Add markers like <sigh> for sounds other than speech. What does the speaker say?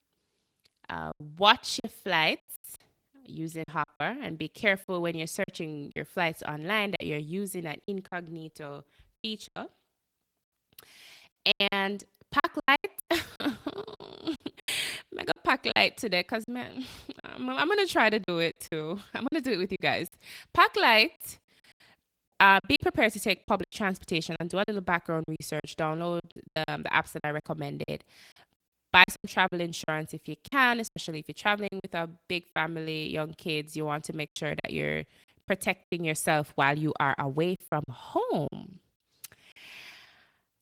uh watch your flights using Hopper and be careful when you're searching your flights online that you're using an incognito feature and pack light <laughs> mega pack light today cuz man I'm, I'm going to try to do it too I'm going to do it with you guys pack light uh, be prepared to take public transportation and do a little background research. Download the, the apps that I recommended. Buy some travel insurance if you can, especially if you're traveling with a big family, young kids. You want to make sure that you're protecting yourself while you are away from home.